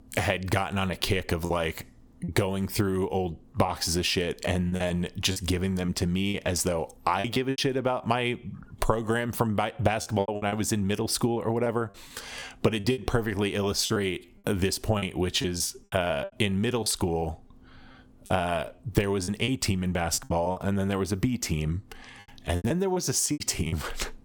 had gotten on a kick of like going through old boxes of shit and then just giving them to me as though I give a shit about my program from bi- basketball when I was in middle school or whatever. But it did perfectly illustrate, this point which is uh, in middle school uh, there was an a team in basketball and then there was a b team and then there was a c team